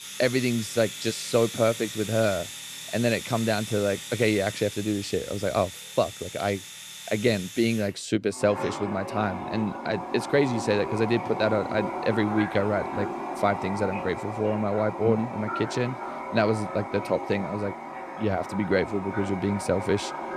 everything's like just so perfect with her and then it come down to like okay you actually have to do this shit i was like oh fuck like i again being like super selfish with my time and I, it's crazy you say that because i did put that out I, every week i write like five things that i'm grateful for on my whiteboard mm-hmm. in my kitchen and that was like the top thing i was like you have to be grateful because you're being selfish